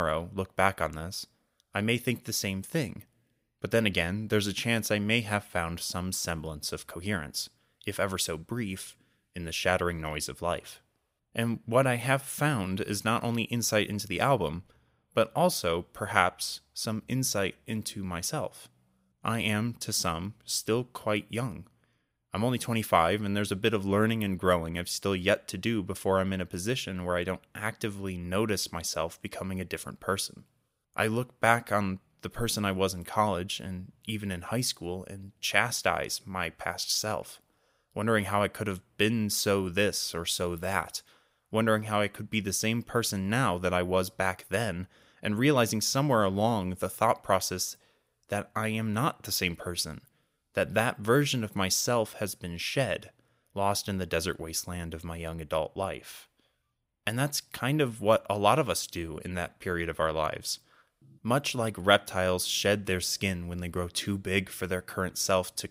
look back on this, I may think the same thing. But then again, there's a chance I may have found some semblance of coherence, if ever so brief, in the shattering noise of life. And what I have found is not only insight into the album, but also, perhaps, some insight into myself. I am, to some, still quite young. I'm only 25, and there's a bit of learning and growing I've still yet to do before I'm in a position where I don't actively notice myself becoming a different person. I look back on the person I was in college and even in high school and chastise my past self, wondering how I could have been so this or so that, wondering how I could be the same person now that I was back then, and realizing somewhere along the thought process that I am not the same person that that version of myself has been shed lost in the desert wasteland of my young adult life and that's kind of what a lot of us do in that period of our lives much like reptiles shed their skin when they grow too big for their current self to